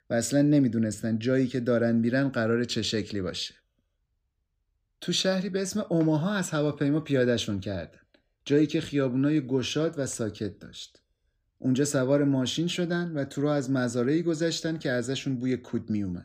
و اصلا نمیدونستن جایی که دارن میرن قرار چه شکلی باشه. تو شهری به اسم اوماها از هواپیما پیادهشون کردن. جایی که خیابونای گشاد و ساکت داشت. اونجا سوار ماشین شدن و تو رو از مزارعی گذشتن که ازشون بوی کود می